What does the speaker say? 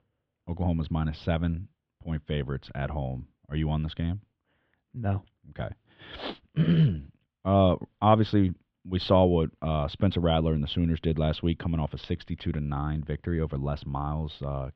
Oklahoma's minus seven point favorites at home. Are you on this game? No. Okay. uh, obviously. We saw what uh, Spencer Rattler and the Sooners did last week, coming off a sixty-two to nine victory over Les Miles uh,